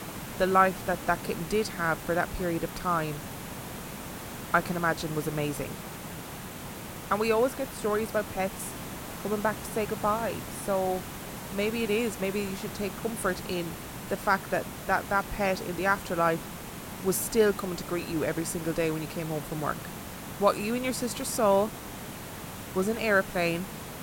the life that that kitten did have for that period of time, I can imagine was amazing. And we always get stories about pets coming back to say goodbye. So. Maybe it is. Maybe you should take comfort in the fact that, that that pet in the afterlife was still coming to greet you every single day when you came home from work. What you and your sister saw was an airplane.